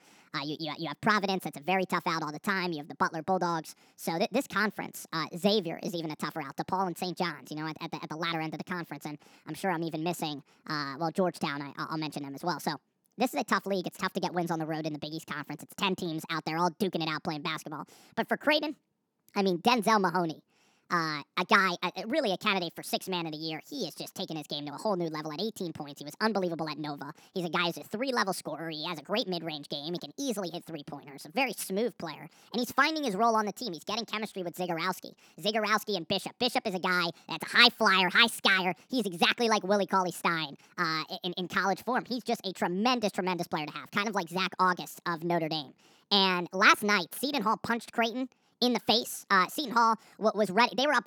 Uh, you you you have Providence. That's a very tough out all the time. You have the Butler Bulldogs. So th- this conference, uh, Xavier is even a tougher out. DePaul and St. John's. You know, at, at the at the latter end of the conference, and I'm sure I'm even missing. Uh, well, Georgetown. I I'll, I'll mention them as well. So. This is a tough league. It's tough to get wins on the road in the Big East Conference. It's 10 teams out there all duking it out playing basketball. But for Creighton, I mean, Denzel Mahoney, uh, a guy, a, really a candidate for six man of the year. He is just taking his game to a whole new level at 18 points. He was unbelievable at Nova. He's a guy who's a three level scorer. He has a great mid range game. He can easily hit three pointers. A very smooth player. And he's finding his role on the team. He's getting chemistry with Zygorowski. Zygorowski and Bishop. Bishop is a guy that's a high flyer, high skier. He's exactly like Willie Cauley Stein. Uh, in in college form. He's just a tremendous, tremendous player to have, kind of like Zach August of Notre Dame. And last night, Seton Hall punched Creighton in the face. Uh, Seton Hall w- was ready. They were up